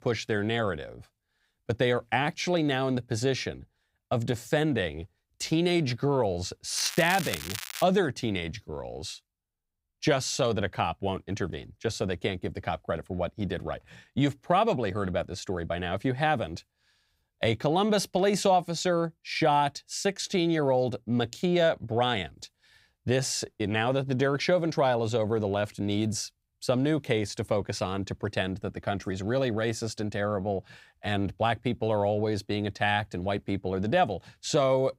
push their narrative. But they are actually now in the position of defending teenage girls stabbing other teenage girls just so that a cop won't intervene, just so they can't give the cop credit for what he did right. You've probably heard about this story by now. If you haven't, a Columbus police officer shot 16 year old Makia Bryant. This, now that the Derek Chauvin trial is over, the left needs some new case to focus on to pretend that the country's really racist and terrible and black people are always being attacked and white people are the devil. So